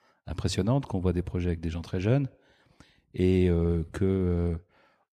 impressionnante, qu'on voit des projets avec des gens très jeunes et euh, que